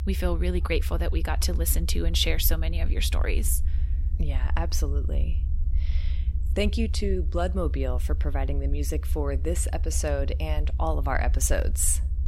We feel really grateful that we got to listen to and share so many of your stories. Yeah, absolutely. Thank you to Bloodmobile for providing the music for this episode and all of our episodes.